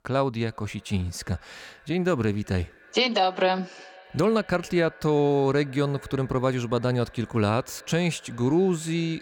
Klaudia Kosicińska. Dzień dobry, witaj. Dzień dobry. Dolna Kartlia to region, w którym prowadzisz badania od kilku lat. Część Gruzji,